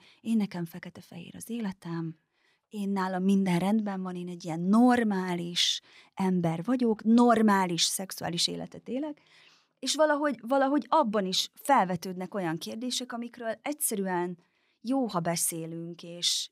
én nekem fekete-fehér az életem, én nálam minden rendben van, én egy ilyen normális ember vagyok, normális szexuális életet élek. És valahogy, valahogy abban is felvetődnek olyan kérdések, amikről egyszerűen jó, ha beszélünk, és,